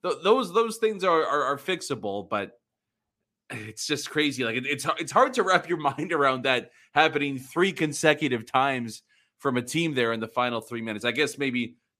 th- those those things are, are are fixable, but it's just crazy like it's it's hard to wrap your mind around that happening three consecutive times from a team there in the final three minutes. I guess maybe